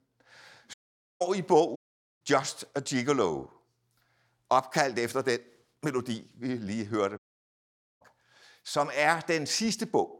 står i bogen Just a Gigolo, opkaldt efter den melodi, vi lige hørte Monk, som er den sidste bog.